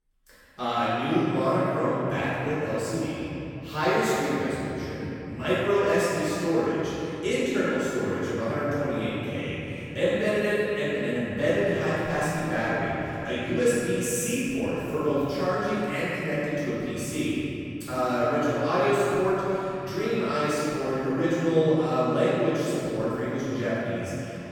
uh, a new monochrome backlit lcd higher screen resolution micro sd storage internal storage of 128k embedded and an embedded high capacity battery a usb c port for both charging and connecting to a pc uh, original audio support dream eye support original uh, language support for english and japanese